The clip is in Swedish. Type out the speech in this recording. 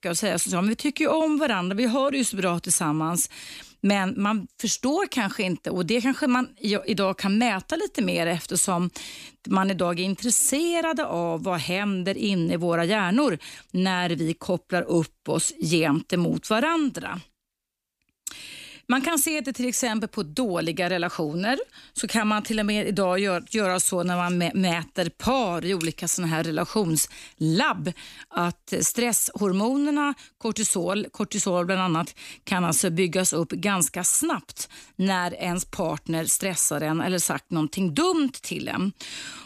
och säga så, så, vi tycker ju om varandra, vi har det så bra tillsammans. Men man förstår kanske inte och det kanske man idag kan mäta lite mer eftersom man idag är intresserade av vad händer inne i våra hjärnor när vi kopplar upp oss gentemot varandra. Man kan se det till exempel på dåliga relationer. Så kan man till och med idag göra så när man mäter par i olika relationslabb att stresshormonerna, kortisol, kortisol bland annat, kan alltså byggas upp ganska snabbt när ens partner stressar en eller sagt någonting dumt till en.